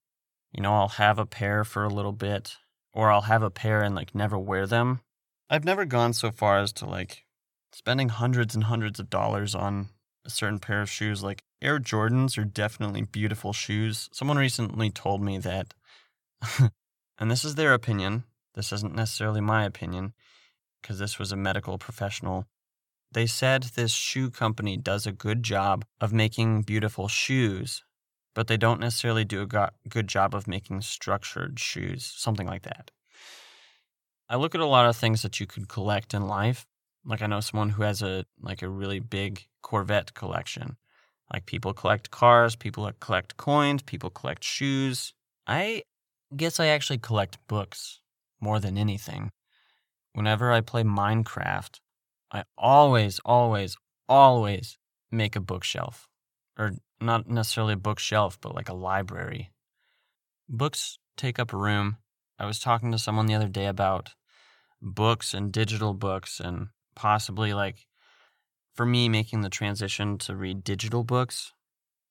You know, I'll have a pair for a little bit or I'll have a pair and like never wear them. I've never gone so far as to like spending hundreds and hundreds of dollars on a certain pair of shoes like air jordans are definitely beautiful shoes someone recently told me that and this is their opinion this isn't necessarily my opinion because this was a medical professional they said this shoe company does a good job of making beautiful shoes but they don't necessarily do a go- good job of making structured shoes something like that i look at a lot of things that you could collect in life like i know someone who has a like a really big corvette collection like, people collect cars, people collect coins, people collect shoes. I guess I actually collect books more than anything. Whenever I play Minecraft, I always, always, always make a bookshelf. Or not necessarily a bookshelf, but like a library. Books take up room. I was talking to someone the other day about books and digital books and possibly like. For me, making the transition to read digital books,